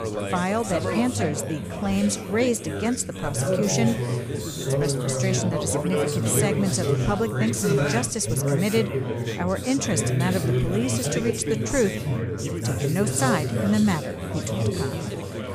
file that answers the claims raised against the prosecution he expressed frustration that a significant segment of the public thinks an injustice was committed our interest and in that of the police is to reach the truth. we have taken no side in the matter he told khan